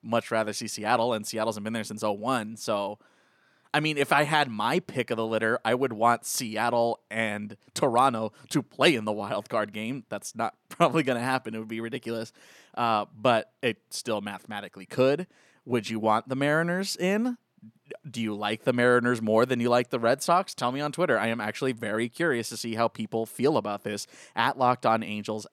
much rather see Seattle, and Seattle's been there since 01. So. I mean, if I had my pick of the litter, I would want Seattle and Toronto to play in the wild card game. That's not probably going to happen. It would be ridiculous. Uh, but it still mathematically could. Would you want the Mariners in? Do you like the Mariners more than you like the Red Sox? Tell me on Twitter. I am actually very curious to see how people feel about this. At Locked On Angels,